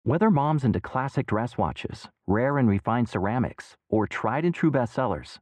Whether mom's into classic dress watches, rare and refined ceramics, or tried and true bestsellers,